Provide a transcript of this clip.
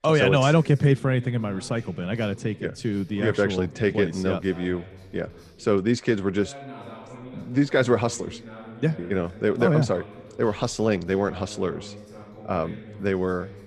Oh yeah, so no, I don't get paid for anything in my recycle bin. I got to take yeah. it to the you actual. You actually place. take it, and they'll yeah. give you. Yeah. So these kids were just, these guys were hustlers. Yeah. You know, they, they oh, I'm yeah. sorry, they were hustling. They weren't hustlers. Um, they were,